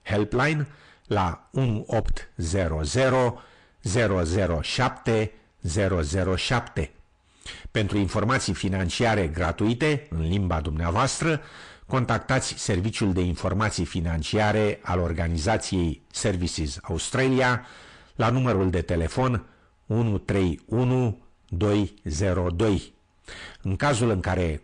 Helpline la 1800 007 007. Pentru informații financiare gratuite în limba dumneavoastră, contactați serviciul de informații financiare al organizației Services Australia la numărul de telefon 131 202. În cazul în care